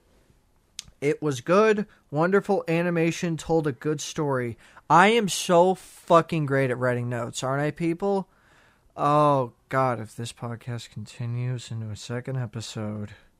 It was good, wonderful animation, told a good story. I am so fucking great at writing notes, aren't I, people? Oh god, if this podcast continues into a second episode.